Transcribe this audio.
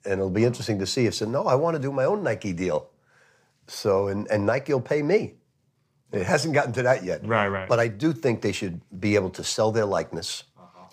and it'll be interesting to see if said, "No, I want to do my own Nike deal." So, and and Nike'll pay me. It hasn't gotten to that yet, right? Right. But I do think they should be able to sell their likeness.